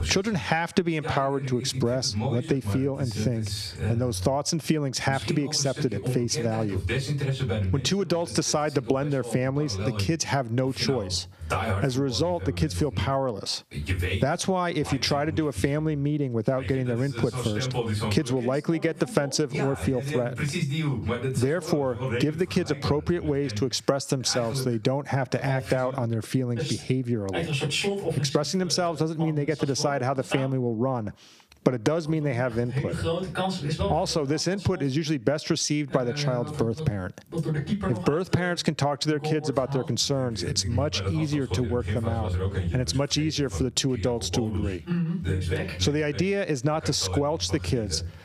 children have to be empowered to express what they feel and think. And those thoughts and feelings have to be accepted at face value. When two adults decide to blend their families, the kids have no choice. As a result, the kids feel powerless. That's why, if you try to do a family meeting without getting their input first, kids will likely get defensive or feel threatened. Therefore, give the kids appropriate ways to express themselves so they don't have to act out on their feelings behaviorally. Expressing themselves doesn't mean they get to decide how the family will run, but it does mean they have input. Also, this input is usually best received by the child's birth parent. If birth parents can talk to their kids about their concerns, it's much easier to work them out, and it's much easier for the two adults to agree. So, the idea is not to squelch the kids,